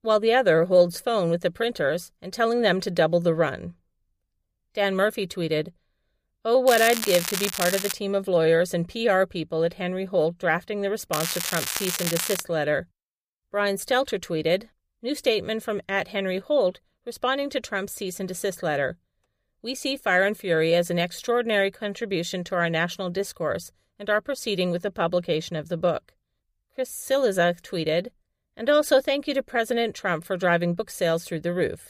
while the other holds phone with the printers and telling them to double the run. Dan Murphy tweeted, oh what i'd give to be part of the team of lawyers and pr people at henry holt drafting the response to trump's cease and desist letter. brian stelter tweeted new statement from at henry holt responding to trump's cease and desist letter we see fire and fury as an extraordinary contribution to our national discourse and are proceeding with the publication of the book chris silizak tweeted and also thank you to president trump for driving book sales through the roof